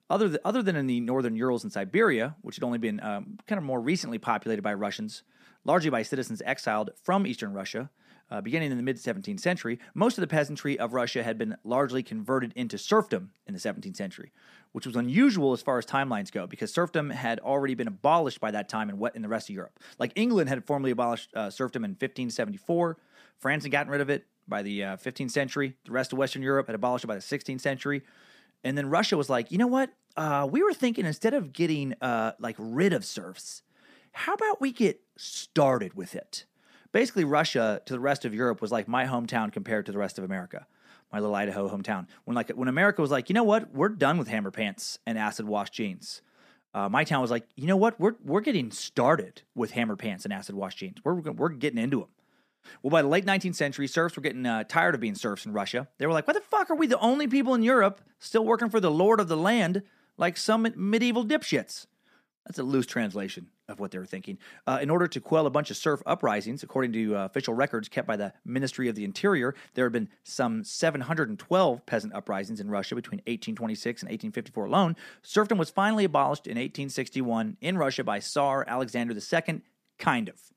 Other, th- other than in the northern Urals and Siberia, which had only been um, kind of more recently populated by Russians, largely by citizens exiled from eastern Russia, uh, beginning in the mid-17th century most of the peasantry of russia had been largely converted into serfdom in the 17th century which was unusual as far as timelines go because serfdom had already been abolished by that time in, what, in the rest of europe like england had formally abolished uh, serfdom in 1574 france had gotten rid of it by the uh, 15th century the rest of western europe had abolished it by the 16th century and then russia was like you know what uh, we were thinking instead of getting uh, like rid of serfs how about we get started with it basically russia to the rest of europe was like my hometown compared to the rest of america my little idaho hometown when, like, when america was like you know what we're done with hammer pants and acid wash jeans uh, my town was like you know what we're, we're getting started with hammer pants and acid wash jeans we're, we're getting into them well by the late 19th century serfs were getting uh, tired of being serfs in russia they were like why the fuck are we the only people in europe still working for the lord of the land like some medieval dipshits that's a loose translation of what they were thinking. Uh, in order to quell a bunch of serf uprisings, according to uh, official records kept by the Ministry of the Interior, there had been some 712 peasant uprisings in Russia between 1826 and 1854 alone. Serfdom was finally abolished in 1861 in Russia by Tsar Alexander II, kind of.